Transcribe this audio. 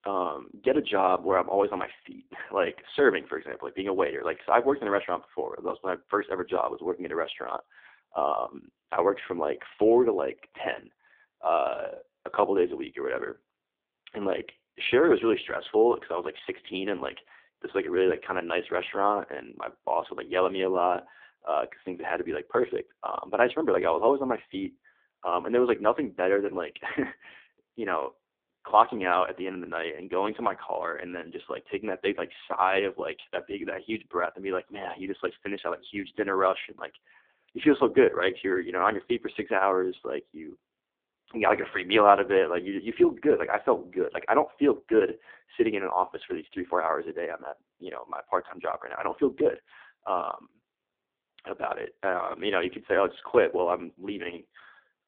um, get a job where I'm always on my feet, like serving, for example, like being a waiter. Like, so I've worked in a restaurant before. That was my first ever job was working at a restaurant. Um, I worked from like four to like 10, uh, a couple of days a week or whatever. And like Sherry sure, was really stressful because I was like 16 and like this is like a really like kind of nice restaurant, and my boss would like yell at me a lot, uh, because things had to be like perfect. Um, but I just remember like I was always on my feet. Um, and there was like nothing better than like, you know, clocking out at the end of the night and going to my car and then just like taking that big like sigh of like that big that huge breath and be like, man, you just like finished that like huge dinner rush and like you feel so good, right? You're you know on your feet for six hours, like you you got like a free meal out of it. Like you you feel good. Like I felt good. Like I don't feel good sitting in an office for these three, four hours a day. I'm at, you know, my part-time job right now. I don't feel good um about it. Um, you know, you could say, Oh just quit. Well I'm leaving